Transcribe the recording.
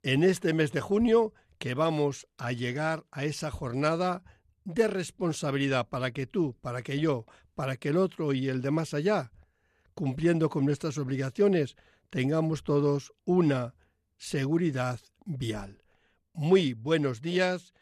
en este mes de junio, que vamos a llegar a esa jornada de responsabilidad para que tú, para que yo, para que el otro y el de más allá, cumpliendo con nuestras obligaciones, tengamos todos una seguridad vial. Muy buenos días,